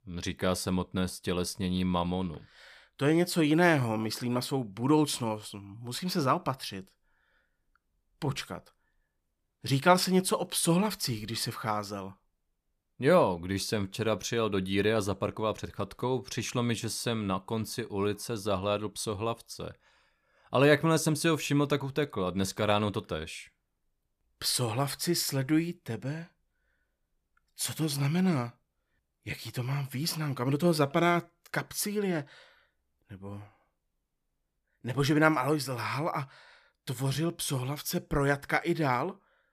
Říká samotné stělesnění Mamonu. To je něco jiného, myslím na svou budoucnost, musím se zaopatřit. Počkat. Říkal se něco o psohlavcích, když se vcházel. Jo, když jsem včera přijel do díry a zaparkoval před chatkou, přišlo mi, že jsem na konci ulice zahlédl psohlavce. Ale jakmile jsem si ho všiml, tak utekl a dneska ráno to tež. Psohlavci sledují tebe? Co to znamená? Jaký to mám význam? Kam do toho zapadá kapcílie? Nebo... Nebo že by nám Aloj zlhal a tvořil psohlavce pro Jatka i dál?